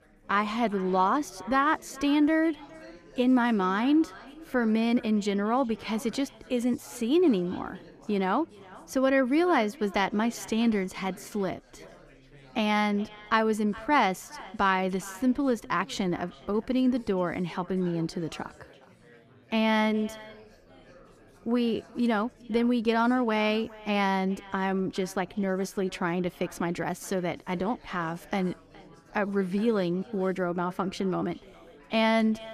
I had lost that standard in my mind for men in general because it just isn't seen anymore, you know? So what I realized was that my standards had slipped. And I was impressed by the simplest action of opening the door and helping me into the truck. And we, you know, then we get on our way, and I'm just like nervously trying to fix my dress so that I don't have an, a revealing wardrobe malfunction moment and